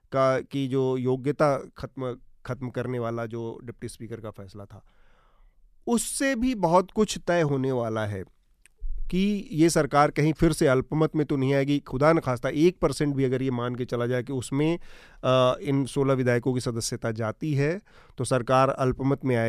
का की जो योग्यता खत्म खत्म करने वाला जो डिप्टी स्पीकर का फैसला था उससे भी बहुत कुछ तय होने वाला है कि ये सरकार कहीं फिर से अल्पमत में तो नहीं आएगी खुदा न खास्ता एक परसेंट भी अगर ये मान के चला जाए कि उसमें इन सोलह विधायकों की सदस्यता जाती है तो सरकार अल्पमत में